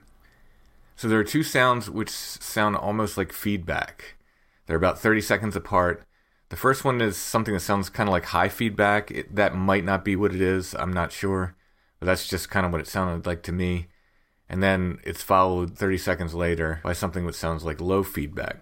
So there are two sounds which sound almost like feedback. They're about 30 seconds apart. The first one is something that sounds kind of like high feedback. It, that might not be what it is. I'm not sure. But that's just kind of what it sounded like to me and then it's followed 30 seconds later by something that sounds like low feedback